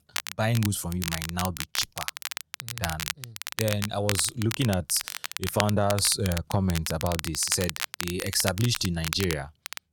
buying goods from you might now be cheaper mm-hmm. than. Mm-hmm. Then I was looking at a founder's uh, comment about this. He said, they established in Nigeria.